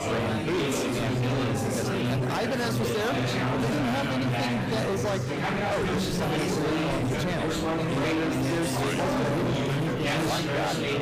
brand booths and cover everything that's new. And Ibanez was there, but they didn't have anything that was like, oh, this is something that would work on the channel. You know, there's there's right. wasn't really anything like that.